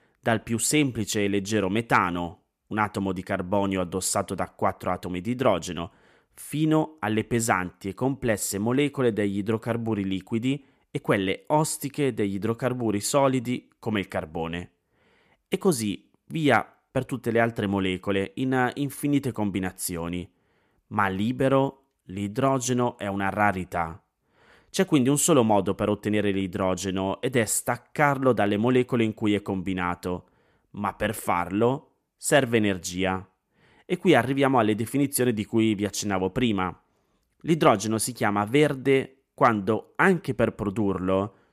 dal più semplice e leggero metano, un atomo di carbonio addossato da quattro atomi di idrogeno, fino alle pesanti e complesse molecole degli idrocarburi liquidi e quelle ostiche degli idrocarburi solidi come il carbone. E così via per tutte le altre molecole in infinite combinazioni. Ma libero l'idrogeno è una rarità. C'è quindi un solo modo per ottenere l'idrogeno ed è staccarlo dalle molecole in cui è combinato. Ma per farlo serve energia. E qui arriviamo alle definizioni di cui vi accennavo prima. L'idrogeno si chiama verde quando anche per produrlo,